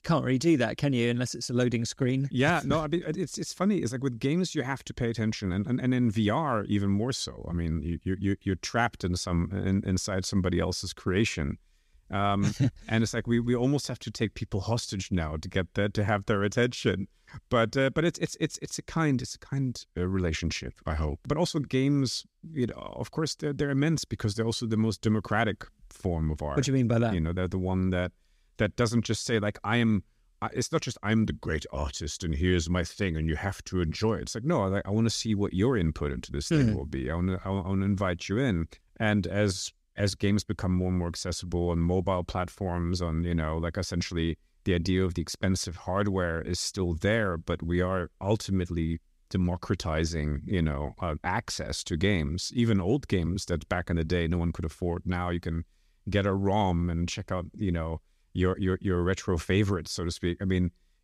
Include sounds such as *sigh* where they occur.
Can't really do that, can you? Unless it's a loading screen. Yeah, no. I mean, it's it's funny. It's like with games, you have to pay attention, and, and, and in VR even more so. I mean, you you are trapped in some in, inside somebody else's creation, um, *laughs* and it's like we we almost have to take people hostage now to get their to have their attention. But uh, but it's it's it's it's a kind it's a kind uh, relationship, I hope. But also games, you know, of course they're they're immense because they're also the most democratic form of art. What do you mean by that? You know, they're the one that that doesn't just say like i'm it's not just i'm the great artist and here's my thing and you have to enjoy it it's like no like, i want to see what your input into this mm-hmm. thing will be i want to I invite you in and as as games become more and more accessible on mobile platforms on you know like essentially the idea of the expensive hardware is still there but we are ultimately democratizing you know uh, access to games even old games that back in the day no one could afford now you can get a rom and check out you know your, your your retro favorite, so to speak. I mean,